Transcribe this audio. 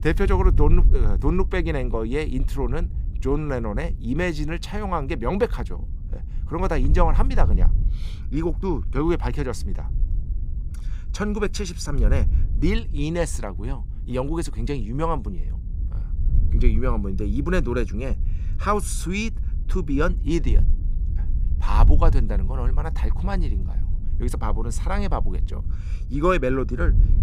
대표적으로 돈 Don't, 돈루뻬기낸거의 Don't 인트로는. 존 레논의 이해진을 차용한 게 명백하죠. 그런 거다 인정을 합니다. 그냥 이 곡도 결국에 밝혀졌습니다. 1973년에 닐 이네스라고요, 영국에서 굉장히 유명한 분이에요. 굉장히 유명한 분인데 이 분의 노래 중에 How Sweet to Be an Idiot. 바보가 된다는 건 얼마나 달콤한 일인가요. 여기서 바보는 사랑의 바보겠죠. 이거의 멜로디를